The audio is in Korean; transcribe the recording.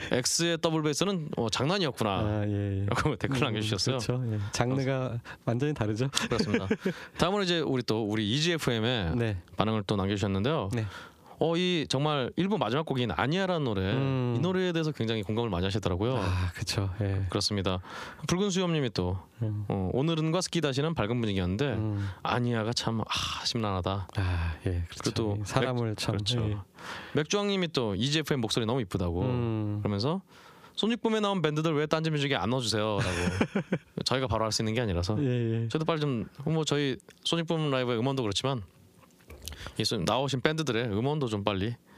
x 의 더블베이스는 어, 장난이었구나라고 아, 예, 예. 댓글 음, 남겨주셨어요. 음, 그렇죠. 예. 장르가 아, 완전히 다르죠. 그렇습니다. 다음으로 이제 우리 또 우리 EGFM의 네. 반응을 또 남겨주셨는데요. 네. 어, 이 정말 일본 마지막 곡인 아니아라는 노래, 음. 이 노래에 대해서 굉장히 공감을 많이 하시더라고요. 아, 그렇죠. 예. 그, 그렇습니다. 붉은 수염님이 또 음. 어, 오늘은과 스키다시는 밝은 분위기였는데 음. 아니아가 참 아, 심란하다. 아, 예, 그렇죠. 리고또 사람을 맥, 참. 그렇죠. 예. 맥주왕님이또 e g f 의 목소리 너무 이쁘다고 음. 그러면서 손익붐에 나온 밴드들 왜딴지뮤직중에안 넣어주세요라고 저희가 바로 할수 있는 게 아니라서. 예. 예. 저도 빨리 좀뭐 저희 손익붐 라이브 음원도 그렇지만. 나오신 밴드들의 음원도 좀 빨리